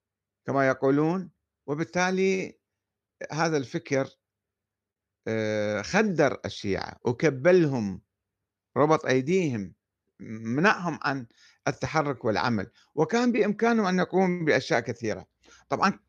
كما يقولون وبالتالي هذا الفكر خدر الشيعه وكبلهم ربط ايديهم منعهم عن التحرك والعمل وكان بامكانه ان يقوم باشياء كثيره طبعا